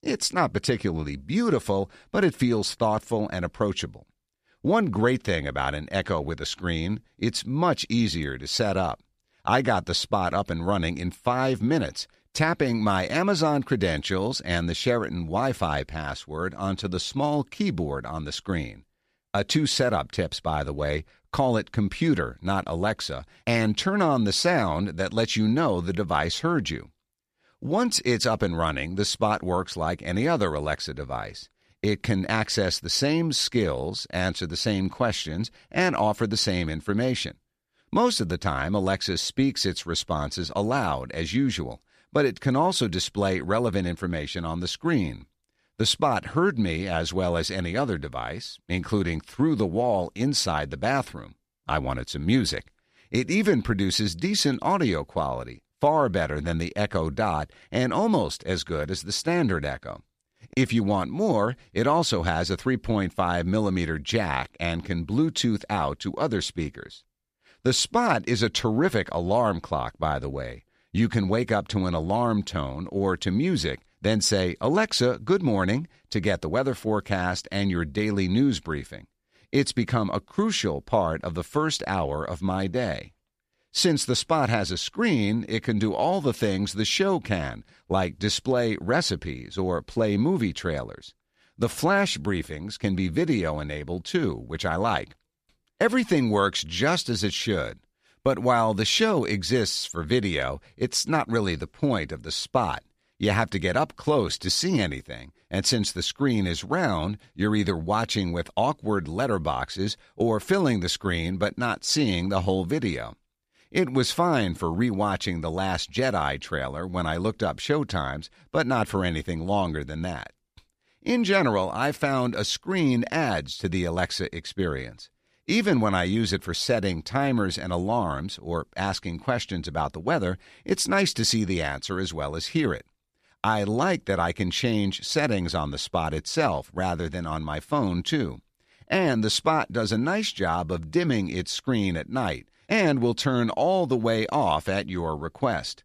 It's not particularly beautiful, but it feels thoughtful and approachable. One great thing about an Echo with a screen, it's much easier to set up. I got the spot up and running in 5 minutes, tapping my Amazon credentials and the Sheraton Wi-Fi password onto the small keyboard on the screen. A two setup tips by the way, call it computer, not Alexa, and turn on the sound that lets you know the device heard you. Once it's up and running, the spot works like any other Alexa device. It can access the same skills, answer the same questions, and offer the same information. Most of the time, Alexa speaks its responses aloud, as usual, but it can also display relevant information on the screen. The spot heard me as well as any other device, including through the wall inside the bathroom. I wanted some music. It even produces decent audio quality far better than the Echo Dot and almost as good as the standard Echo. If you want more, it also has a 3.5 mm jack and can bluetooth out to other speakers. The Spot is a terrific alarm clock by the way. You can wake up to an alarm tone or to music, then say, "Alexa, good morning" to get the weather forecast and your daily news briefing. It's become a crucial part of the first hour of my day. Since the spot has a screen, it can do all the things the show can, like display recipes or play movie trailers. The flash briefings can be video enabled too, which I like. Everything works just as it should. But while the show exists for video, it's not really the point of the spot. You have to get up close to see anything. And since the screen is round, you're either watching with awkward letterboxes or filling the screen but not seeing the whole video. It was fine for rewatching the Last Jedi trailer when I looked up Showtimes, but not for anything longer than that. In general, I found a screen adds to the Alexa experience. Even when I use it for setting timers and alarms, or asking questions about the weather, it's nice to see the answer as well as hear it. I like that I can change settings on the spot itself rather than on my phone, too. And the spot does a nice job of dimming its screen at night and will turn all the way off at your request.